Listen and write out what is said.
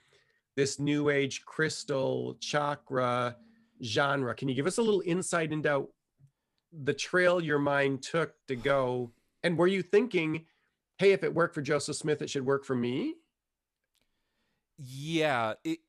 this new age crystal chakra genre? Can you give us a little insight into? The trail your mind took to go, and were you thinking, "Hey, if it worked for Joseph Smith, it should work for me"? Yeah, it